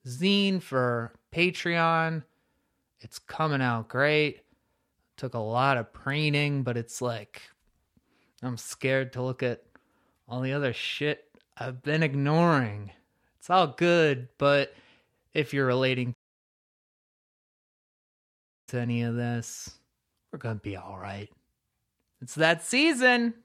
zine for Patreon. It's coming out great. Took a lot of preening, but it's like I'm scared to look at all the other shit I've been ignoring. It's all good, but if you're relating to any of this, we're gonna be all right. It's that season.